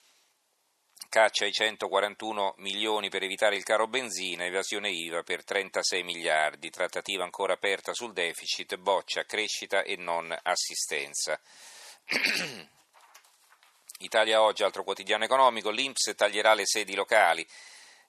Caccia i 141 milioni per evitare il caro benzina e evasione IVA per 36 miliardi. Trattativa ancora aperta sul deficit, boccia, crescita e non assistenza. Italia oggi, altro quotidiano economico, l'Inps taglierà le sedi locali.